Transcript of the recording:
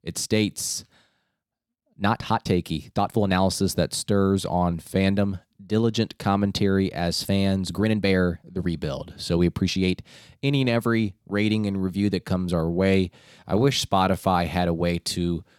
It states, not hot takey, thoughtful analysis that stirs on fandom. Diligent commentary as fans grin and bear the rebuild. So, we appreciate any and every rating and review that comes our way. I wish Spotify had a way to